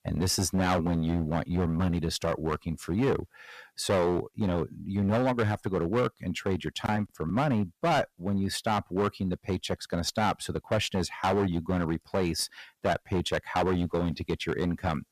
And this is now when you want your money to start working for you. So, you know, you no longer have to go to work and trade your time for money. But when you stop working, the paycheck's going to stop. So the question is, how are you going to replace that paycheck? How are you going to get your income?